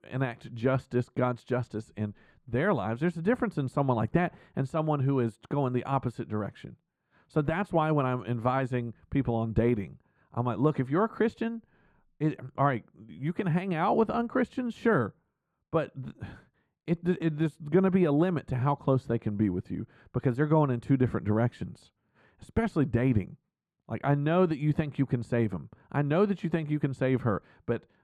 enact justice, God's justice in their lives. There's a difference in someone like that and someone who is going the opposite direction. So that's why when I'm advising people on dating, I'm like, look, if you're a Christian, it, all right. You can hang out with unchristians. Sure. But it, it there's going to be a limit to how close they can be with you because they're going in two different directions, especially dating. Like, I know that you think you can save them. I know that you think you can save her, but,